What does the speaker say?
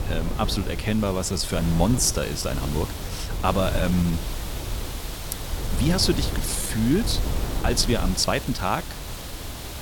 absolut erkennbar, was das für ein Monster ist da in Hamburg. Aber ähm, wie hast du dich gefühlt, als wir am zweiten Tag